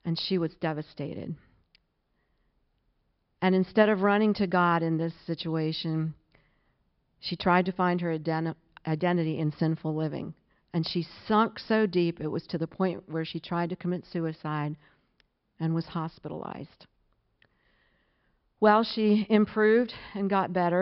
And she was devastated. And instead of running to God in this situation, she tried to find her identi- identity in sinful living. And she sunk so deep it was to the point where she tried to commit suicide and was hospitalized well she improved and got